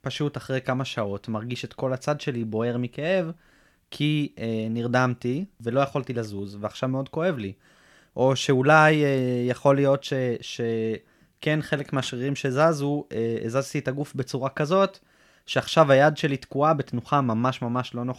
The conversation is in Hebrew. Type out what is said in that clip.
פשוט אחרי כמה שעות מרגיש את כל הצד שלי בוער מכאב, כי נרדמתי ולא יכולתי לזוז, ועכשיו מאוד כואב לי. או שאולי יכול להיות ש, שכן חלק מהשרירים שזזו, הזזתי את הגוף בצורה כזאת, שעכשיו היד שלי תקועה בתנוחה ממש ממש לא